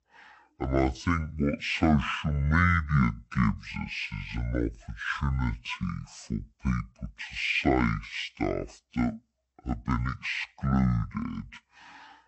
And I think what social media gives us is an opportunity for people to say stuff that have been excluded.